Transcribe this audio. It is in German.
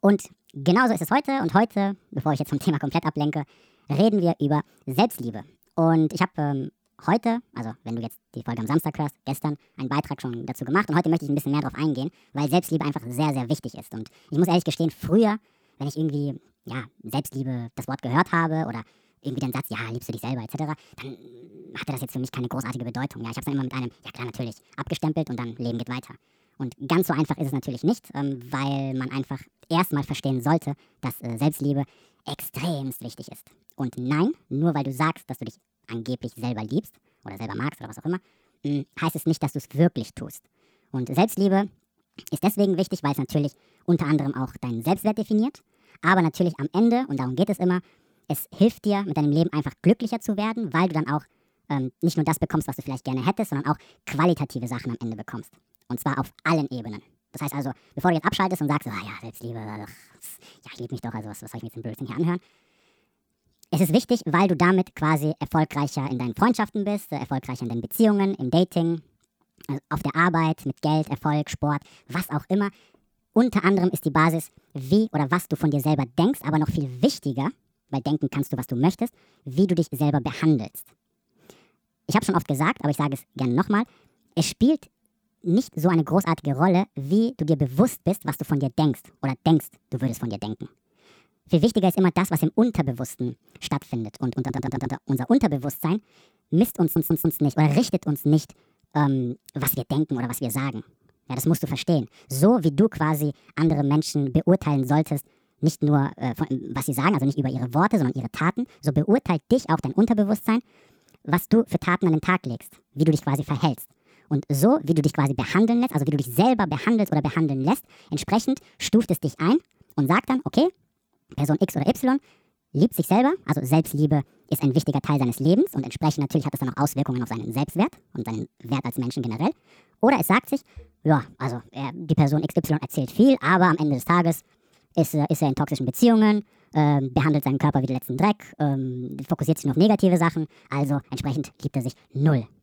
Und genauso ist es heute. Und heute, bevor ich jetzt vom Thema komplett ablenke, reden wir über Selbstliebe und ich habe ähm, heute also wenn du jetzt die Folge am Samstag hörst gestern einen Beitrag schon dazu gemacht und heute möchte ich ein bisschen mehr darauf eingehen weil Selbstliebe einfach sehr sehr wichtig ist und ich muss ehrlich gestehen früher wenn ich irgendwie ja Selbstliebe das Wort gehört habe oder irgendwie den Satz, ja, liebst du dich selber etc., dann hatte das jetzt für mich keine großartige Bedeutung. Ja, ich habe es dann immer mit einem, ja klar, natürlich, abgestempelt und dann Leben geht weiter. Und ganz so einfach ist es natürlich nicht, weil man einfach erstmal verstehen sollte, dass Selbstliebe extremst wichtig ist. Und nein, nur weil du sagst, dass du dich angeblich selber liebst oder selber magst oder was auch immer heißt es nicht, dass du es wirklich tust. Und Selbstliebe ist deswegen wichtig, weil es natürlich unter anderem auch deinen Selbstwert definiert. Aber natürlich am Ende, und darum geht es immer, es hilft dir mit deinem Leben einfach glücklicher zu werden, weil du dann auch ähm, nicht nur das bekommst, was du vielleicht gerne hättest, sondern auch qualitative Sachen am Ende bekommst. Und zwar auf allen Ebenen. Das heißt also... Bevor du jetzt abschaltest und sagst, oh, ja, Selbstliebe, ach, ja, ich liebe mich doch, also was, was soll ich mir jetzt den Blödsinn hier anhören? Es ist wichtig, weil du damit quasi erfolgreicher in deinen Freundschaften bist, erfolgreicher in deinen Beziehungen, im Dating, also auf der Arbeit, mit Geld, Erfolg, Sport, was auch immer. Unter anderem ist die Basis, wie oder was du von dir selber denkst, aber noch viel wichtiger, weil denken kannst du, was du möchtest, wie du dich selber behandelst. Ich habe es schon oft gesagt, aber ich sage es gerne nochmal. Es spielt nicht so eine großartige Rolle, wie du dir bewusst bist, was du von dir denkst oder denkst, du würdest von dir denken. Viel wichtiger ist immer das, was im Unterbewussten stattfindet. Und unser Unterbewusstsein misst uns nicht oder richtet uns nicht was wir denken oder was wir sagen. Ja, das musst du verstehen. So wie du quasi andere Menschen beurteilen solltest, nicht nur äh, von, was sie sagen, also nicht über ihre Worte, sondern ihre Taten, so beurteilt dich auch dein Unterbewusstsein, was du für Taten an den Tag legst, wie du dich quasi verhältst. Und so, wie du dich quasi behandeln lässt, also wie du dich selber behandelst oder behandeln lässt, entsprechend stuft es dich ein und sagt dann: Okay, Person X oder Y liebt sich selber, also Selbstliebe ist ein wichtiger Teil seines Lebens und entsprechend natürlich hat es dann auch Auswirkungen auf seinen Selbstwert und seinen Wert als Menschen generell. Oder es sagt sich, ja, also er, die Person XY erzählt viel, aber am Ende des Tages ist er, ist er in toxischen Beziehungen, ähm, behandelt seinen Körper wie den letzten Dreck, ähm, fokussiert sich nur auf negative Sachen, also entsprechend liebt er sich null.